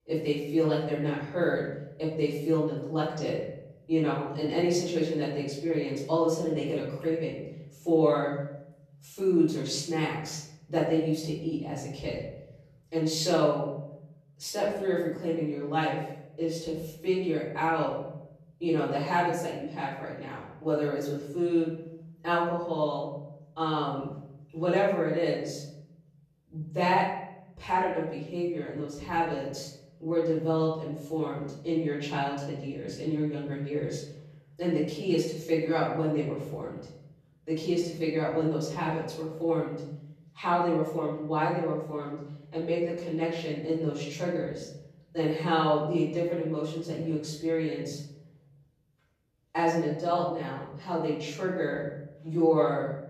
if they feel like they're not heard, if they feel neglected, you know, in any situation that they experience, all of a sudden they get a craving for foods or snacks that they used to eat as a kid. And so, step three of reclaiming your life is to figure out, you know, the habits that you have right now, whether it's with food, alcohol, um, whatever it is, that pattern of behavior and those habits were developed and formed in your childhood years, in your younger years. And the key is to figure out when they were formed. The key is to figure out when those habits were formed, how they were formed, why they were formed, and make the connection in those triggers and how the different emotions that you experience as an adult now, how they trigger your